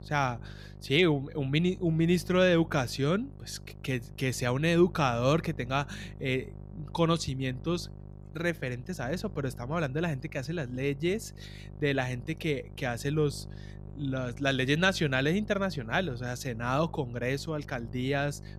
O sea, sí, un, un, mini, un ministro de educación, pues que, que sea un educador, que tenga eh, conocimientos referentes a eso, pero estamos hablando de la gente que hace las leyes, de la gente que, que hace los, los las leyes nacionales e internacionales, o sea, Senado, Congreso, Alcaldías,